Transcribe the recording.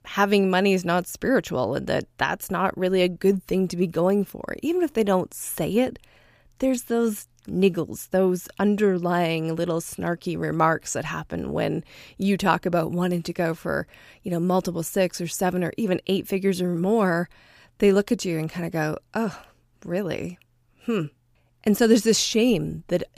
having money is not spiritual and that that's not really a good thing to be going for even if they don't say it there's those niggles those underlying little snarky remarks that happen when you talk about wanting to go for you know multiple six or seven or even eight figures or more they look at you and kind of go oh really hmm and so there's this shame that